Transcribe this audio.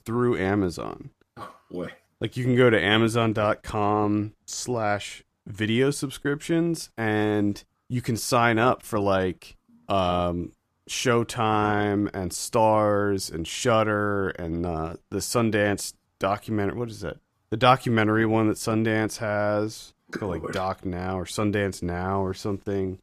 through amazon oh, boy. like you can go to amazon.com slash video subscriptions and you can sign up for like um Showtime and Stars and Shutter and uh, the Sundance documentary. What is that? The documentary one that Sundance has. Good like word. Doc Now or Sundance Now or something.